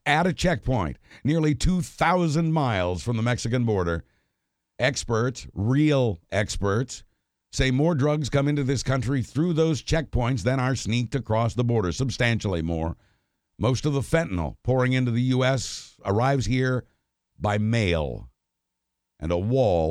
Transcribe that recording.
at a checkpoint nearly 2,000 miles from the Mexican border. Experts, real experts, say more drugs come into this country through those checkpoints than are sneaked across the border substantially more most of the fentanyl pouring into the u s arrives here by mail and a wall